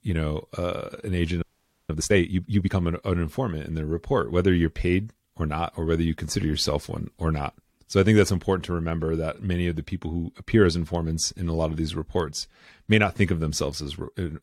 you know uh, an agent of the state, you you become an, an informant in their report, whether you're paid or not, or whether you consider yourself one or not. So I think that's important to remember that many of the people who appear as informants in a lot of these reports may not think of themselves as